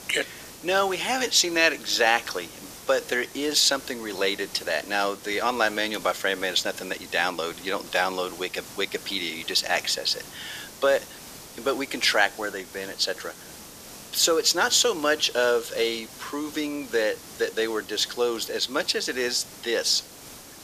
Kid? No, we haven't seen that exactly, but there is something related to that. Now, the online manual by FrameMan is nothing that you download. You don't download Wiki- Wikipedia; you just access it. But, but we can track where they've been, etc. So it's not so much of a proving that that they were disclosed as much as it is this: